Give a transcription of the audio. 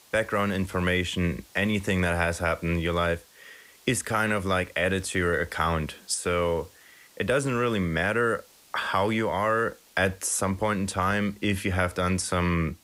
background information, anything that has happened in your life is kind of like added to your account. So it doesn't really matter how you are at some point in time if you have done some